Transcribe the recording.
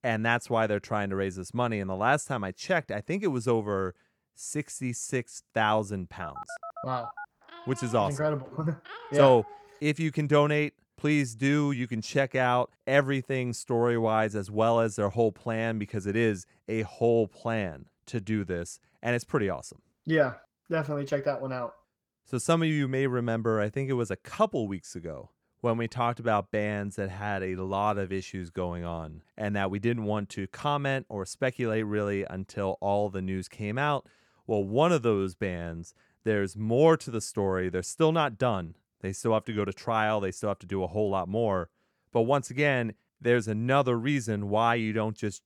And that's why they're trying to raise this money. And the last time I checked, I think it was over. 66,000 pounds. Wow. Which is awesome. Incredible. So, if you can donate, please do. You can check out everything story wise as well as their whole plan because it is a whole plan to do this and it's pretty awesome. Yeah, definitely check that one out. So, some of you may remember, I think it was a couple weeks ago when we talked about bands that had a lot of issues going on and that we didn't want to comment or speculate really until all the news came out. Well, one of those bands, there's more to the story. They're still not done. They still have to go to trial. They still have to do a whole lot more. But once again, there's another reason why you don't just